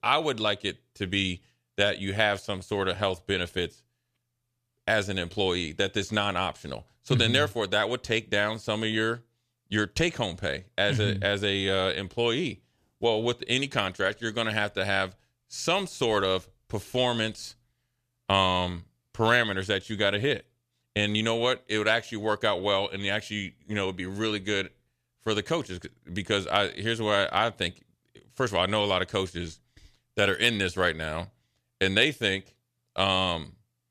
I would like it to be that you have some sort of health benefits as an employee that this non optional. So mm-hmm. then, therefore, that would take down some of your your take home pay as mm-hmm. a as a uh, employee. Well, with any contract, you're going to have to have some sort of performance um, parameters that you got to hit, and you know what? It would actually work out well, and actually, you know, it'd be really good for the coaches because I here is where I, I think. First of all, I know a lot of coaches that are in this right now, and they think um,